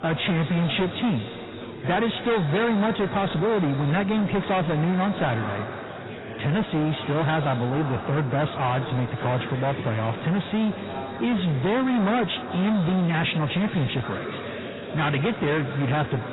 a championship team. That is still very much a possibility when that game kicks off at noon on Saturday. Tennessee still has, I believe, the third best odds to make the college football playoff. Tennessee is very much in the national championship race. Now, to get there, you'd have to